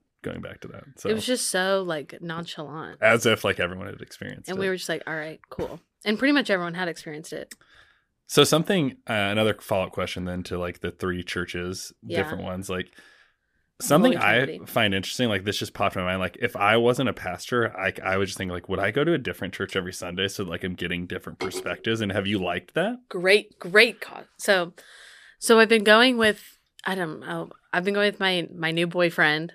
going back to that so. it was just so like nonchalant as if like everyone had experienced and it and we were just like all right cool and pretty much everyone had experienced it so something uh, another follow-up question then to like the three churches yeah. different ones like something totally i comedy. find interesting like this just popped in my mind like if i wasn't a pastor i i was just thinking like would i go to a different church every sunday so like i'm getting different perspectives and have you liked that great great so so i've been going with i don't know i've been going with my my new boyfriend